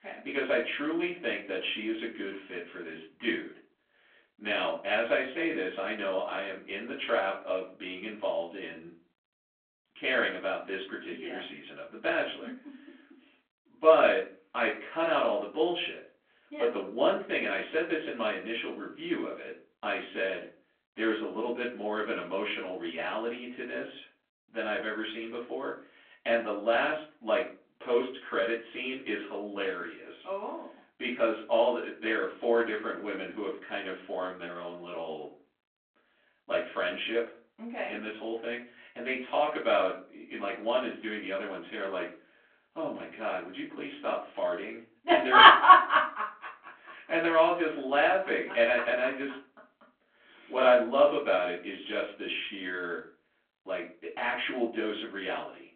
because I truly think that she is a good fit for this dude. Now, as I say this, I know I am in the trap of being involved in caring about this particular yeah. season of The Bachelor, but I've cut out all the bullshit. Yeah. But the one thing and I said this in my initial review of it, I said there's a little bit more of an emotional reality to this than I've ever seen before and the last like post credit scene is hilarious. Oh. Because all the, there are four different women who have kind of formed their own little like friendship okay. in this whole thing and they talk about in like one is doing the other one's hair like oh my god, would you please stop farting? And they're And they're all just laughing, and I and I just, what I love about it is just the sheer, like actual dose of reality.